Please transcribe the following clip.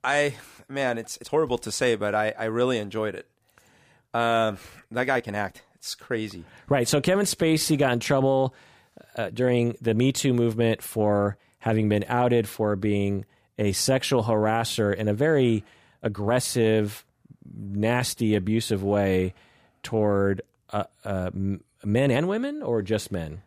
I man, it's it's horrible to say, but I I really enjoyed it. Uh, that guy can act. It's crazy. Right. So Kevin Spacey got in trouble uh, during the Me Too movement for having been outed for being a sexual harasser in a very aggressive, nasty, abusive way toward uh, uh, men and women or just men?